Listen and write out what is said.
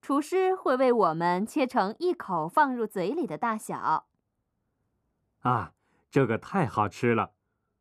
厨师会为我们切成一口放入嘴里的大小。啊，这个太好吃了